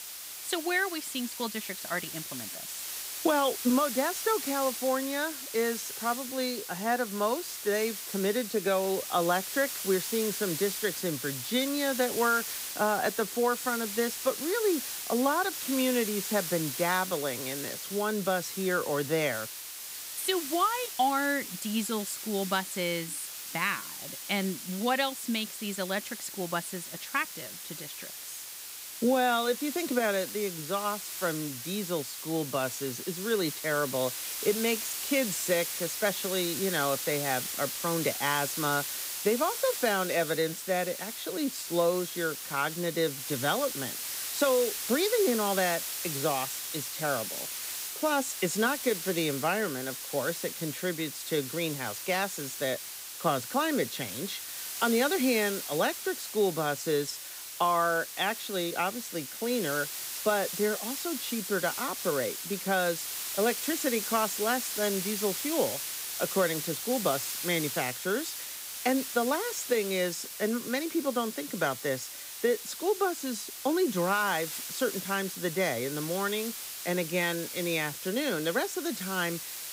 So, where are we seeing school districts already implement this? Well, Modesto, California is probably ahead of most. They've committed to go electric. We're seeing some districts in Virginia that were uh, at the forefront of this, but really, a lot of communities have been dabbling in this one bus here or there. So, why are diesel school buses bad? And what else makes these electric school buses attractive to districts? Well, if you think about it, the exhaust from diesel school buses is really terrible. It makes kids sick, especially, you know, if they have are prone to asthma. They've also found evidence that it actually slows your cognitive development. So breathing in all that exhaust is terrible. Plus, it's not good for the environment. Of course, it contributes to greenhouse gases that cause climate change. On the other hand, electric school buses Are actually obviously cleaner, but they're also cheaper to operate because electricity costs less than diesel fuel, according to school bus manufacturers. And the last thing is, and many people don't think about this, that school buses only drive certain times of the day in the morning and again in the afternoon. The rest of the time